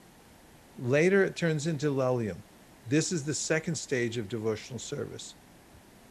Later, it turns into lelium. This is the second stage of devotional service.